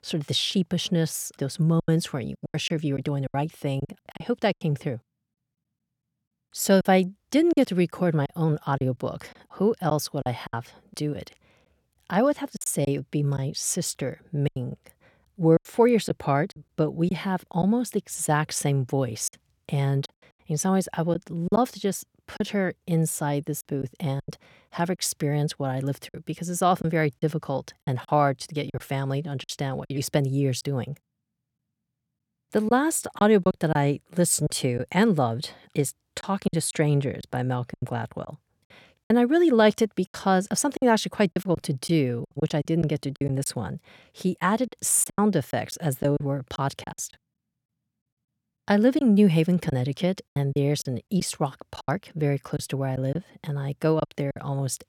sort of the sheepishness, those moments where you were sure if you were doing the right thing. I hope that came through. So if I didn't get to record my own audiobook, who else would I have do it? I would have to say it would be my sister, Ming. We're four years apart, but we have almost the exact same voice and in some ways, I would love to just put her inside this booth and have her experience what I lived through because it's often very difficult and hard to get your family to understand what you spend years doing. The last audiobook that I listened to and loved is Talking to Strangers by Malcolm Gladwell. And I really liked it because of something that's actually quite difficult to do, which I didn't get to do in this one. He added sound effects as though it were a podcast i live in new haven connecticut and there's an east rock park very close to where i live and i go up there almost